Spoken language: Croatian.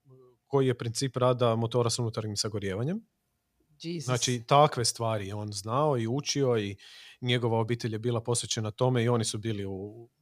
koji je princip rada motora s sa unutarnjim sagorijevanjem Jesus. Znači, takve stvari je on znao i učio i njegova obitelj je bila posvećena tome i oni su bili u